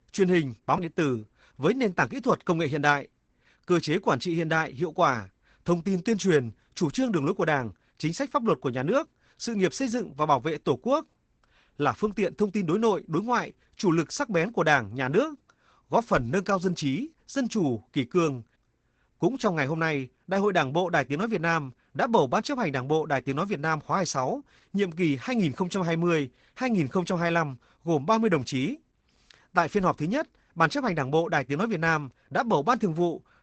truyền hình, báo điện tử, với nền tảng kỹ thuật công nghệ hiện đại, cơ chế quản trị hiện đại hiệu quả, thông tin tuyên truyền chủ trương đường lối của Đảng, chính sách pháp luật của nhà nước, sự nghiệp xây dựng và bảo vệ Tổ quốc là phương tiện thông tin đối nội, đối ngoại, chủ lực sắc bén của Đảng, nhà nước, góp phần nâng cao dân trí dân chủ, kỳ cương. Cũng trong ngày hôm nay, Đại hội Đảng bộ Đài Tiếng nói Việt Nam đã bầu ban chấp hành Đảng bộ Đài Tiếng nói Việt Nam khóa 26, nhiệm kỳ 2020-2025 gồm 30 đồng chí. Tại phiên họp thứ nhất, ban chấp hành Đảng bộ Đài Tiếng nói Việt Nam đã bầu ban thường vụ